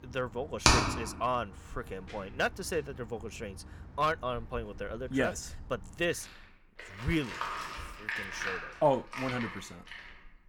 their vocal strengths is on freaking point not to say that their vocal strengths aren't on point with their other tracks. Yes. but this really freaking showed it oh